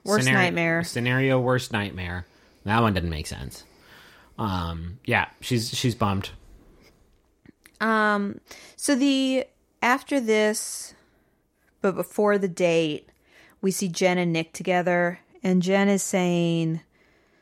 worst Scenari- nightmare scenario worst nightmare that one didn't make sense um, yeah she's she's bummed um, so the after this but before the date we see Jen and Nick together, and Jen is saying,